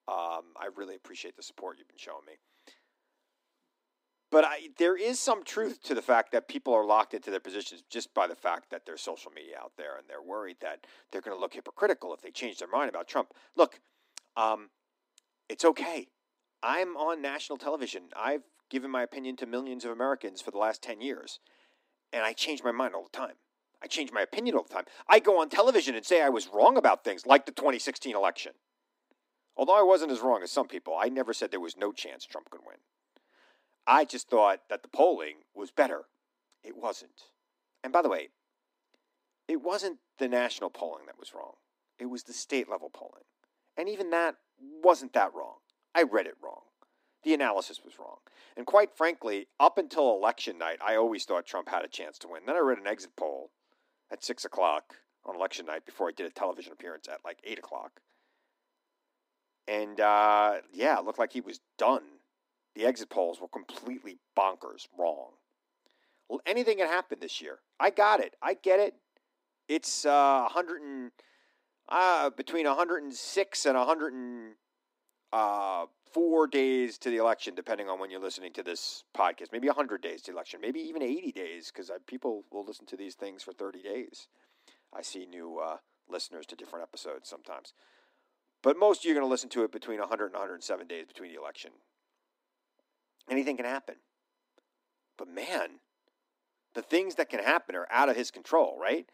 Um, I really appreciate the support you've been showing me. But I, there is some truth to the fact that people are locked into their positions just by the fact that there's social media out there and they're worried that they're going to look hypocritical if they change their mind about Trump. Look, um, it's okay. I'm on national television. I've given my opinion to millions of Americans for the last 10 years, and I change my mind all the time. I change my opinion all the time. I go on television and say I was wrong about things like the 2016 election. Although I wasn't as wrong as some people, I never said there was no chance Trump could win. I just thought that the polling was better. it wasn't. and by the way, it wasn't the national polling that was wrong. it was the state level polling, and even that wasn't that wrong. I read it wrong. The analysis was wrong, and quite frankly, up until election night, I always thought Trump had a chance to win. Then I read an exit poll at six o'clock on election night before I did a television appearance at like eight o'clock, and uh yeah, it looked like he was done. The exit polls were completely bonkers, wrong. Well, anything can happen this year. I got it. I get it. It's a uh, hundred and uh, between hundred and six and a hundred and four days to the election, depending on when you're listening to this podcast. Maybe hundred days to the election. Maybe even eighty days because people will listen to these things for thirty days. I see new uh, listeners to different episodes sometimes, but most of you're going to listen to it between hundred and hundred and seven days between the election. Anything can happen. But man, the things that can happen are out of his control, right?